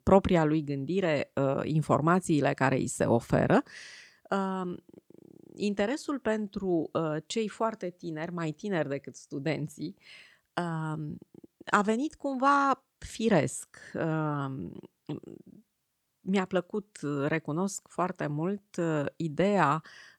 propria lui gândire informațiile care îi se oferă. Interesul pentru cei foarte tineri, mai tineri decât studenții, a venit cumva firesc. Uh, mi-a plăcut, recunosc, foarte mult uh, ideea